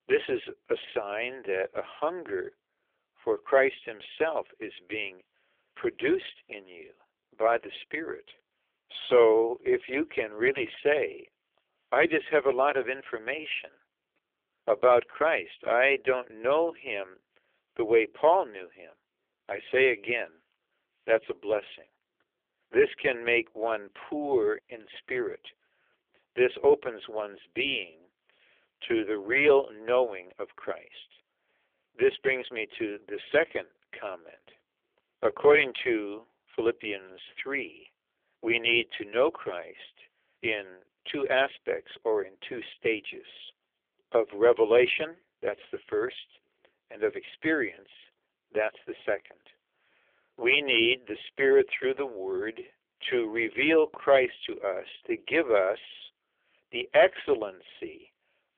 This is a sign that a hunger for Christ Himself is being produced in you by the Spirit. So if you can really say, I just have a lot of information about Christ, I don't know Him the way Paul knew Him, I say again, that's a blessing. This can make one poor in spirit. This opens one's being to the real knowing of Christ. This brings me to the second comment. According to Philippians 3, we need to know Christ in two aspects or in two stages of revelation, that's the first, and of experience, that's the second. We need the Spirit through the Word to reveal Christ to us, to give us the excellency